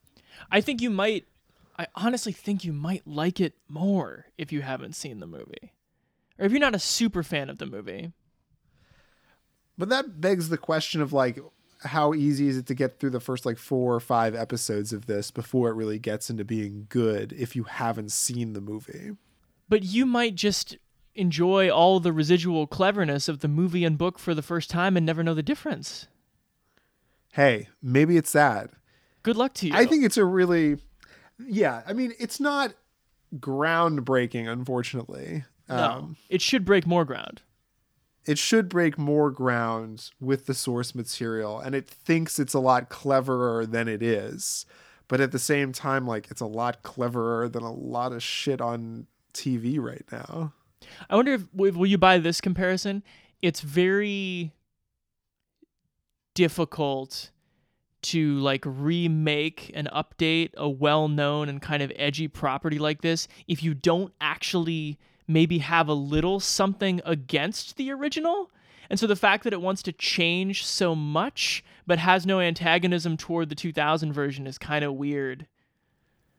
I think you might I honestly think you might like it more if you haven't seen the movie or if you're not a super fan of the movie but that begs the question of like, how easy is it to get through the first like four or five episodes of this before it really gets into being good if you haven't seen the movie? But you might just enjoy all the residual cleverness of the movie and book for the first time and never know the difference. Hey, maybe it's that. Good luck to you. I think it's a really, yeah. I mean, it's not groundbreaking, unfortunately. No, um, it should break more ground it should break more ground with the source material and it thinks it's a lot cleverer than it is but at the same time like it's a lot cleverer than a lot of shit on tv right now i wonder if will you buy this comparison it's very difficult to like remake and update a well-known and kind of edgy property like this if you don't actually maybe have a little something against the original and so the fact that it wants to change so much but has no antagonism toward the 2000 version is kind of weird